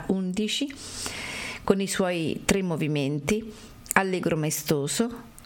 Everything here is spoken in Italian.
11 con i suoi tre movimenti: allegro maestoso,